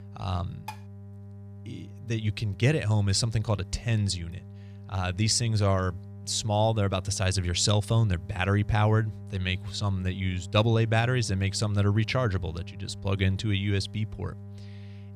um, that you can get at home is something called a TENS unit. Uh, these things are small, they're about the size of your cell phone, they're battery powered. They make some that use AA batteries, they make some that are rechargeable that you just plug into a USB port.